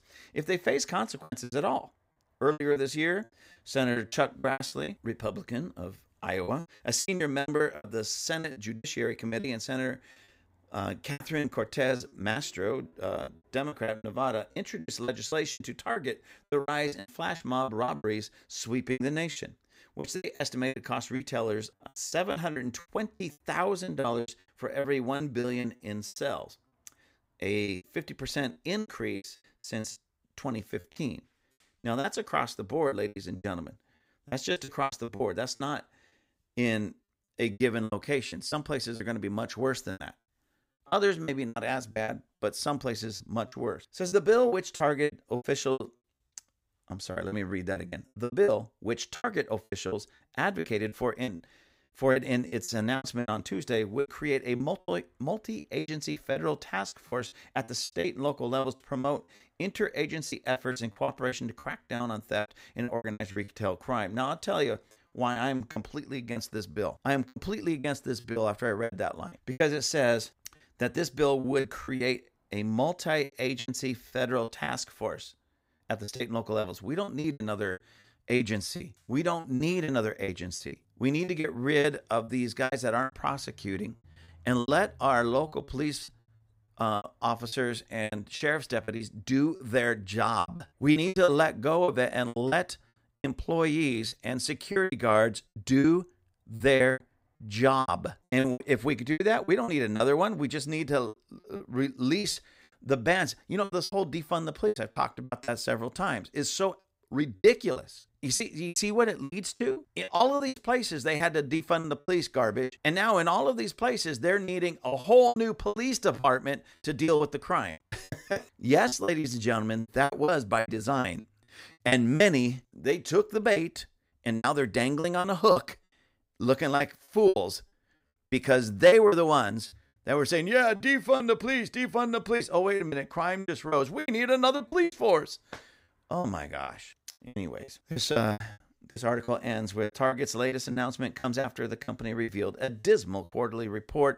if they face consequences at all. Earlier this year, Senator Chuck Grassley, Republican of Iowa, a senior member of the Senate Judiciary Committee, and Senator uh, Catherine Cortez Mastro, uh, Democrat of Nevada, introduced legislation to target the rise in flash mob robberies sweeping the nation. Which they estimated cost retailers $720,000 for every $1 billion in sales, a 50% increase since 2015. Now, that's across the board, ladies and gentlemen. That's just across the board. That's not in a given location. Some places are going to be much worse than that. Others, maybe not as bad, but some places, much worse. Says the bill, which targeted official. I'm sorry, let me read that again. The bill which target officials advocated for in for it in its announcement on Tuesday, would create a multi multi-agency federal task force at the state and local levels to promote interagency efforts and in cooperation to crack down on theft and organized retail crime. Now I'll tell you why I'm completely against this bill. I am completely against this bill after I read that line because it says that this bill would create a multi-agency federal task force. At the state and local levels, we don't need another agency. We don't need another agency. We need to get rid of these guys that aren't prosecuting, and let our local police uh, officers and sheriff's deputies do their job. We need to let go of it and let employees and security guards do their job. And if we could do that, we don't need another one. We just need to release the bans you know this whole defund the police i've talked about that several times is so ridiculous you see you see what it leads to in all of these places they had to defund the police garbage and now in all of these places they're needing a whole new police department to deal with the crime yes ladies and gentlemen that was by design and many they took the bait and now they're dangling on a hook looking like fools because they were the ones that were saying, yeah, defund the police, defund the police. Oh, wait a minute, crime just rose. We need another police force. Oh my gosh. Anyways, this uh, this article ends with Target's latest announcement comes after the company revealed a dismal quarterly report